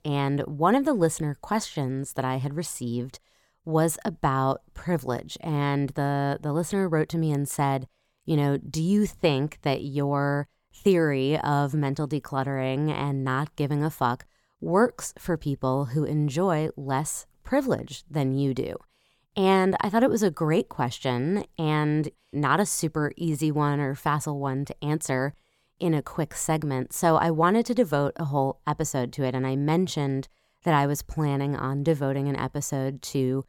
And one of the listener questions that I had received was about privilege and the the listener wrote to me and said, you know, do you think that your theory of mental decluttering and not giving a fuck works for people who enjoy less privilege than you do? And I thought it was a great question and not a super easy one or facile one to answer in a quick segment, so I wanted to devote a whole episode to it and I mentioned that i was planning on devoting an episode to